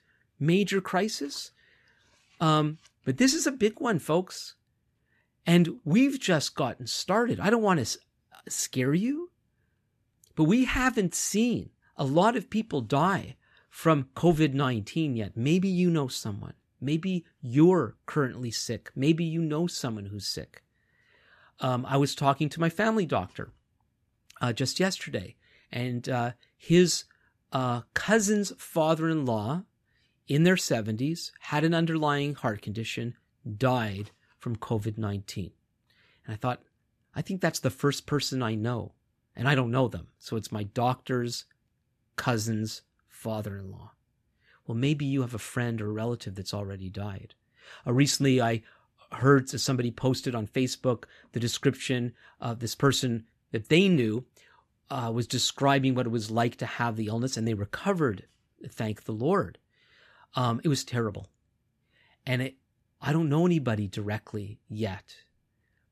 major crisis um but this is a big one folks and we've just gotten started i don't want to s- scare you but we haven't seen a lot of people die from COVID 19 yet. Maybe you know someone. Maybe you're currently sick. Maybe you know someone who's sick. Um, I was talking to my family doctor uh, just yesterday, and uh, his uh, cousin's father in law in their 70s had an underlying heart condition, died from COVID 19. And I thought, I think that's the first person I know. And I don't know them. So it's my doctor's. Cousins, father in law. Well, maybe you have a friend or relative that's already died. Uh, recently, I heard somebody posted on Facebook the description of this person that they knew uh, was describing what it was like to have the illness and they recovered, thank the Lord. Um, it was terrible. And it, I don't know anybody directly yet,